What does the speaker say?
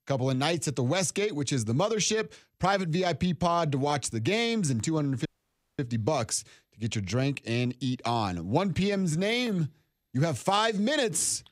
a couple of nights at the Westgate, which is the mothership, private VIP pod to watch the games, and 250 bucks. Get your drink and eat on. 1 p.m.'s name, you have five minutes.